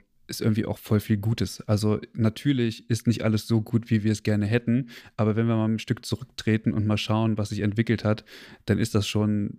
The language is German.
ist irgendwie auch voll viel Gutes. Also natürlich ist nicht alles so gut, wie wir es gerne hätten, aber wenn wir mal ein Stück zurücktreten und mal schauen, was sich entwickelt hat, dann ist das schon